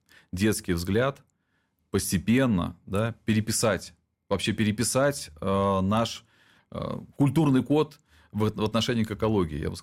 детский взгляд постепенно да, переписать, вообще переписать э, наш э, культурный код в, в отношении к экологии, я бы